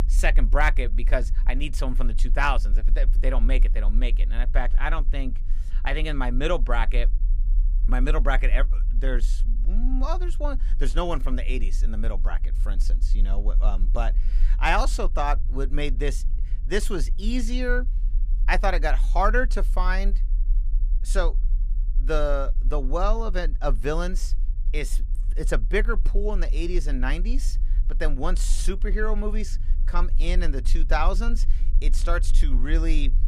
second bracket because I need someone from the two thousands. If they don't make it, they don't make it. And in fact, I don't think. I think in my middle bracket my middle bracket there's well, there's one there's no one from the 80s in the middle bracket for instance you know um, but i also thought what made this this was easier i thought it got harder to find so the the well of an, of villains is it's a bigger pool in the 80s and 90s but then once superhero movies come in in the 2000s it starts to really